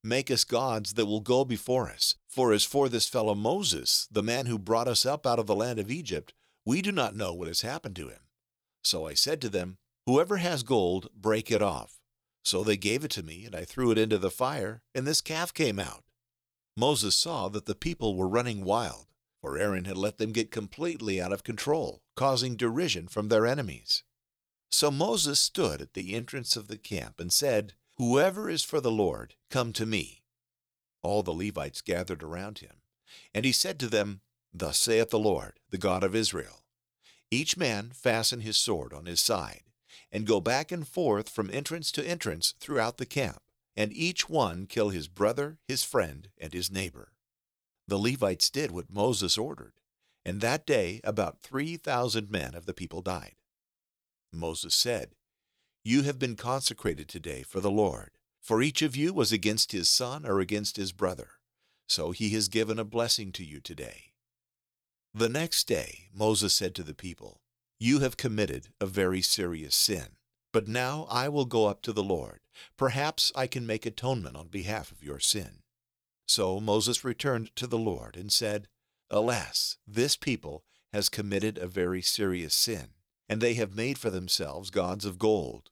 Make us gods that will go before us. For as for this fellow Moses, the man who brought us up out of the land of Egypt, we do not know what has happened to him. So I said to them, Whoever has gold, break it off. So they gave it to me, and I threw it into the fire, and this calf came out. Moses saw that the people were running wild, for Aaron had let them get completely out of control, causing derision from their enemies. So Moses stood at the entrance of the camp, and said, Whoever is for the Lord, come to me. All the Levites gathered around him, and he said to them, Thus saith the Lord, the God of Israel, Each man fasten his sword on his side, and go back and forth from entrance to entrance throughout the camp, and each one kill his brother, his friend, and his neighbor. The Levites did what Moses ordered, and that day about three thousand men of the people died. Moses said, You have been consecrated today for the Lord, for each of you was against his son or against his brother, so he has given a blessing to you today. The next day Moses said to the people, You have committed a very serious sin, but now I will go up to the Lord. Perhaps I can make atonement on behalf of your sin. So Moses returned to the Lord and said, Alas, this people has committed a very serious sin and they have made for themselves gods of gold.